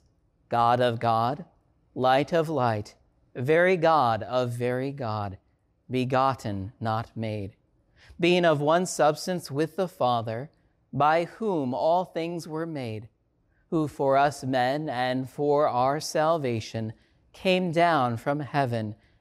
God of God, light of light, very God of very God. Begotten, not made, being of one substance with the Father, by whom all things were made, who for us men and for our salvation came down from heaven